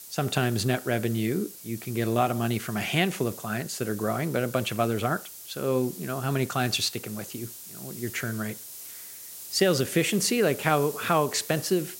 sometimes net revenue. You can get a lot of money from a handful of clients that are growing, but a bunch of others aren't. So, you know, how many clients are sticking with you? You know, your churn rate, sales efficiency—like how how expensive